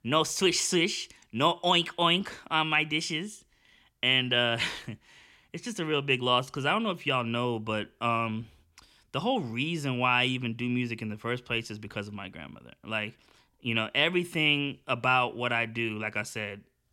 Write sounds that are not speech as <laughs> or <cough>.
no swish swish, no oink oink on my dishes," and. Uh, <laughs> it's just a real big loss because i don't know if y'all know but um, the whole reason why i even do music in the first place is because of my grandmother like you know everything about what i do like i said